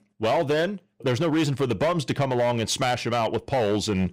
well, then. There's no reason for the bums to come along and smash them out with poles and